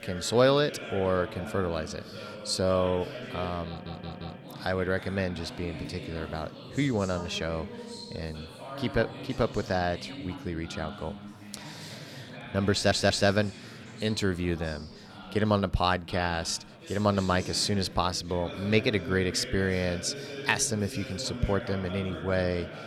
can soil it or can fertilize it. So um, I would recommend just being particular about who you want on the show and Keep up keep up with that weekly reach out goal. Number seven, interview them. Get them on the podcast. Get them on the mic as soon as possible. Make it a great experience. Ask them if you can support them in any way.